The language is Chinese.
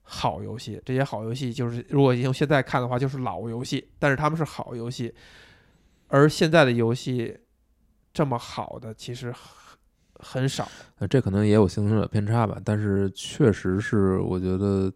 好游戏，这些好游戏就是如果用现在看的话就是老游戏，但是他们是好游戏，而现在的游戏这么好的其实很,很少、呃。这可能也有形成者偏差吧，但是确实是我觉得